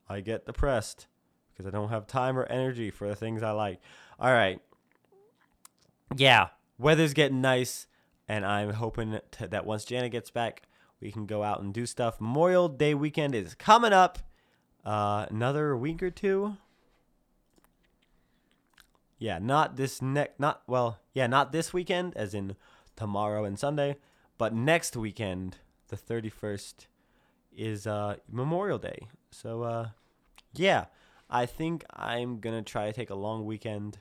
I get depressed because I don't have time or energy for the things I like. All right. Yeah, weather's getting nice, and I'm hoping to, that once Jana gets back, we can go out and do stuff. Memorial Day weekend is coming up. Uh, another week or two. Yeah, not this neck Not well. Yeah, not this weekend, as in tomorrow and Sunday, but next weekend, the thirty-first is uh Memorial Day so uh yeah I think I'm gonna try to take a long weekend